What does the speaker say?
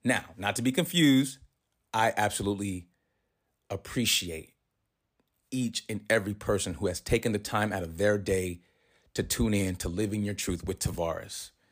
Now, not to be confused, I absolutely appreciate each and every person who has taken the time out of their day to tune in to Living Your Truth with Tavares.